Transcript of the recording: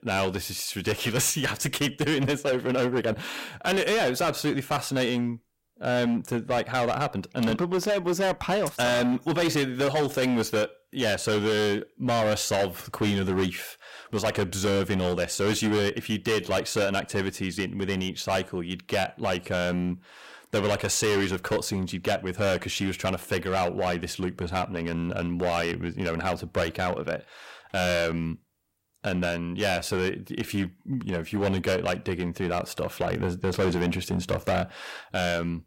now this is ridiculous you have to keep doing this over and over again and it, yeah it was absolutely fascinating um to like how that happened and then but was there was there a payoff um that? well basically the whole thing was that yeah so the mara sov the queen of the reef was like observing all this so as you were if you did like certain activities in, within each cycle you'd get like um there were like a series of cutscenes you'd get with her. Cause she was trying to figure out why this loop was happening and, and why it was, you know, and how to break out of it. Um, and then, yeah. So that if you, you know, if you want to go like digging through that stuff, like there's, there's loads of interesting stuff there. Um,